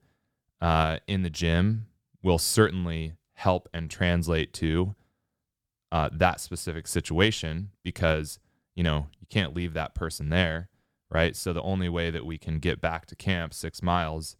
in the gym will certainly help and translate to uh, that specific situation because you know you can't leave that person there right so the only way that we can get back to camp six miles